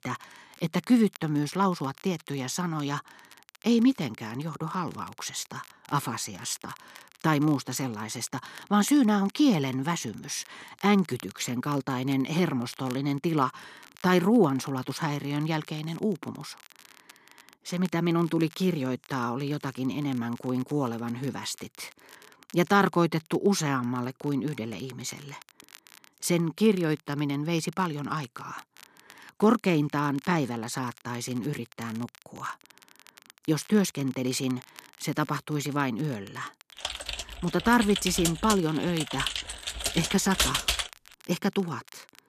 että kyvyttömyys lausua tiettyjä sanoja, ei mitenkään johdu halvauksesta, afasiasta tai muusta sellaisesta, vaan syynä on kielen väsymys, änkytyksen kaltainen hermostollinen tila tai ruoansulatushäiriön jälkeinen uupumus. Se, mitä minun tuli kirjoittaa, oli jotakin enemmän kuin kuolevan hyvästit ja tarkoitettu useammalle kuin yhdelle ihmiselle. Sen kirjoittaminen veisi paljon aikaa. Korkeintaan päivällä saattaisin yrittää nukkua. Jos työskentelisin, se tapahtuisi vain yöllä. Mutta tarvitsisin paljon öitä, ehkä sata, ehkä tuhat.